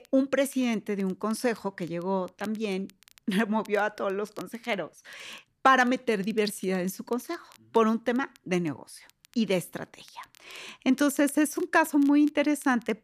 un presidente de un consejo que llegó también, removió a todos los consejeros para meter diversidad en su consejo por un tema de negocio y de estrategia. Entonces es un caso muy interesante